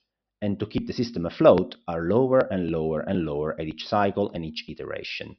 and to keep the system afloat are lower and lower and lower at each cycle and each iteration.